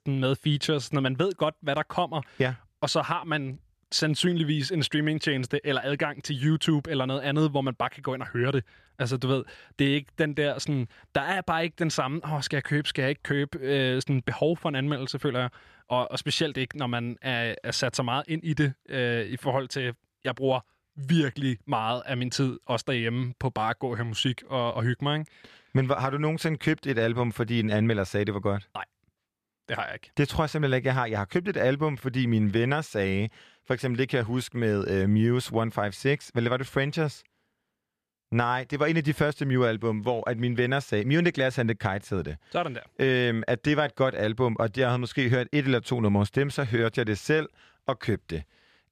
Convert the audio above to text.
med features, når man ved godt, hvad der kommer. Ja. Og så har man sandsynligvis en streaming streamingtjeneste, eller adgang til YouTube, eller noget andet, hvor man bare kan gå ind og høre det. Altså, du ved, det er ikke den der, sådan, der er bare ikke den samme, og oh, skal jeg købe, skal jeg ikke købe, øh, sådan en behov for en anmeldelse, føler jeg. Og, og specielt ikke, når man er, er sat så meget ind i det øh, i forhold til. Jeg bruger virkelig meget af min tid, også derhjemme, på bare at gå og have musik og, og hygge mig. Ikke? Men har du nogensinde købt et album, fordi en anmelder sagde, at det var godt? Nej, det har jeg ikke. Det tror jeg simpelthen ikke, jeg har. Jeg har købt et album, fordi mine venner sagde, for eksempel, det kan jeg huske med uh, Muse 156. Hvad, var det Frenchers? Nej, det var en af de første Muse-album, hvor at mine venner sagde, Mew and the Glass and the Kite sagde det. Sådan der. Øh, at det var et godt album, og jeg havde måske hørt et eller to numre hos dem, så hørte jeg det selv og købte det.